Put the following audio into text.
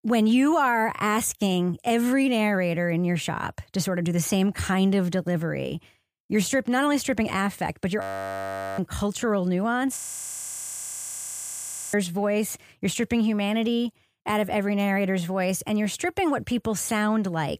When you are asking every narrator in your shop to sort of do the same kind of delivery, you're stripped not only stripping affect, but you're stripping cultural nuance narrator's voice. You're stripping humanity out of every narrator's voice. And you're stripping what people sound